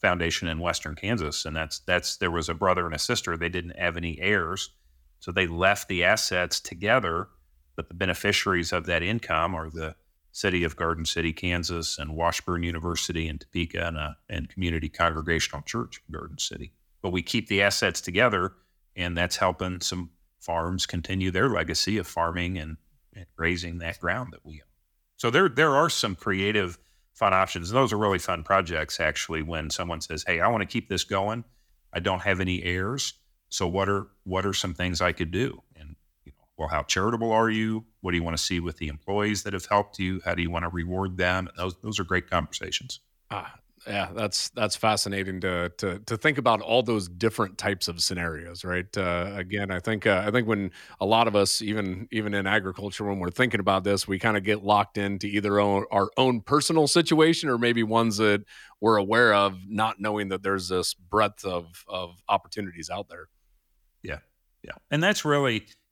in Western Kansas, and that's that's there was a brother and a sister. They didn't have any heirs, so they left the assets together. But the beneficiaries of that income are the city of Garden City, Kansas, and Washburn University in Topeka, and a, and Community Congregational Church, in Garden City. But we keep the assets together, and that's helping some farms continue their legacy of farming and, and raising that ground that we own. So there there are some creative fun options and those are really fun projects actually when someone says hey i want to keep this going i don't have any heirs so what are what are some things i could do and you know well how charitable are you what do you want to see with the employees that have helped you how do you want to reward them and those, those are great conversations ah. Yeah, that's that's fascinating to, to to think about all those different types of scenarios, right? Uh, again, I think uh, I think when a lot of us, even even in agriculture, when we're thinking about this, we kind of get locked into either our own personal situation or maybe ones that we're aware of, not knowing that there's this breadth of of opportunities out there. Yeah, yeah, and that's really